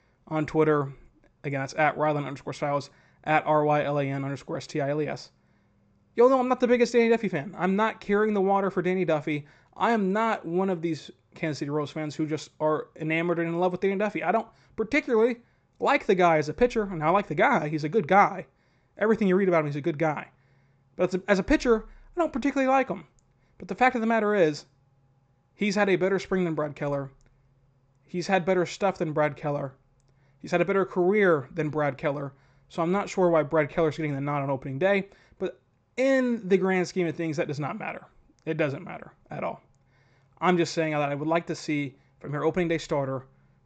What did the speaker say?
On Twitter. Again, that's at Ryland underscore Styles at R Y L A N underscore S T I L E S. You'll know I'm not the biggest Danny Duffy fan. I'm not carrying the water for Danny Duffy. I am not one of these Kansas City Rose fans who just are enamored and in love with Danny Duffy. I don't particularly like the guy as a pitcher. And I like the guy. He's a good guy. Everything you read about him, he's a good guy. But as a, as a pitcher, I don't particularly like him. But the fact of the matter is, he's had a better spring than Brad Keller, he's had better stuff than Brad Keller. He's had a better career than Brad Keller, so I'm not sure why Brad Keller's getting the nod on opening day. But in the grand scheme of things, that does not matter. It doesn't matter at all. I'm just saying that I would like to see from your opening day starter